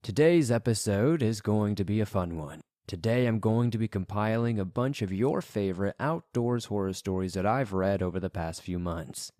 Today's episode is going to be a fun one. Today I'm going to be compiling a bunch of your favorite outdoors horror stories that I've read over the past few months.